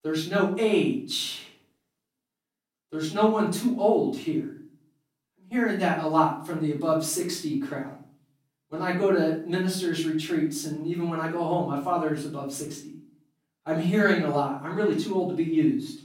There's no age. There's no one too old here. I'm hearing that a lot from the above 60 crowd. When I go to ministers' retreats and even when I go home, my father is above 60. I'm hearing a lot. I'm really too old to be used.